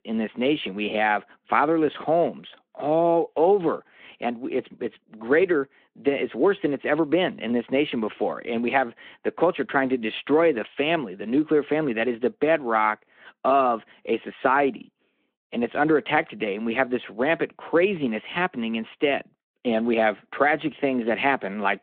in this nation. We have fatherless homes all over, and it's, it's greater than, it's worse than it's ever been in this nation before. And we have the culture trying to destroy the family, the nuclear family, that is the bedrock of a society and it's under attack today and we have this rampant craziness happening instead and we have tragic things that happen